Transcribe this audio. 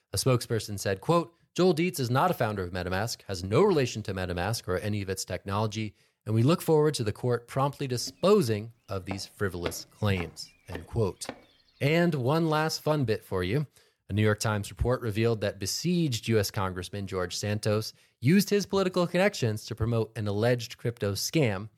a spokesperson said quote joel dietz is not a founder of metamask has no relation to metamask or any of its technology and we look forward to the court promptly disposing of these frivolous claims end quote and one last fun bit for you a new york times report revealed that besieged u.s congressman george santos used his political connections to promote an alleged crypto scam